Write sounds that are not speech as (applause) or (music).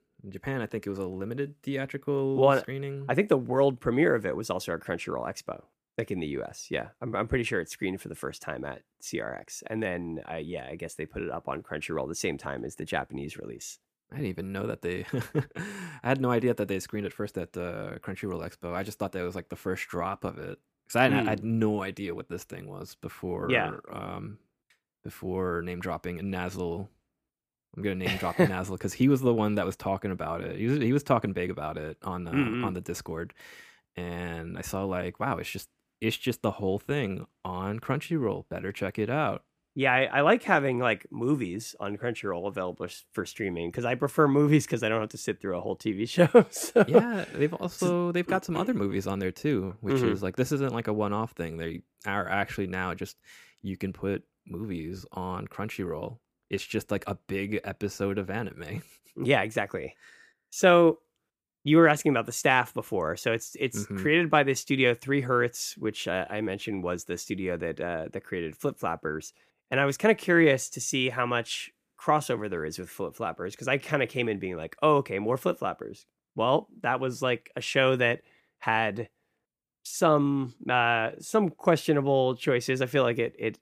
In Japan, I think it was a limited theatrical well, screening. I think the world premiere of it was also at Crunchyroll Expo. Like in the U.S., yeah, I'm, I'm pretty sure it's screened for the first time at CRX, and then, uh, yeah, I guess they put it up on Crunchyroll the same time as the Japanese release. I didn't even know that they. (laughs) I had no idea that they screened it first at the uh, Crunchyroll Expo. I just thought that was like the first drop of it because I, mm. ha- I had no idea what this thing was before. Yeah. Um, before name dropping Nazzle I'm gonna name drop (laughs) Nazzle because he was the one that was talking about it. He was, he was talking big about it on uh, mm-hmm. on the Discord, and I saw like, wow, it's just it's just the whole thing on crunchyroll better check it out yeah i, I like having like movies on crunchyroll available for streaming because i prefer movies because i don't have to sit through a whole tv show so. yeah they've also they've got some other movies on there too which mm-hmm. is like this isn't like a one-off thing they're actually now just you can put movies on crunchyroll it's just like a big episode of anime yeah exactly so you were asking about the staff before, so it's it's mm-hmm. created by the studio Three Hertz, which uh, I mentioned was the studio that uh, that created Flip Flappers, and I was kind of curious to see how much crossover there is with Flip Flappers because I kind of came in being like, oh, okay, more Flip Flappers. Well, that was like a show that had some uh, some questionable choices. I feel like it it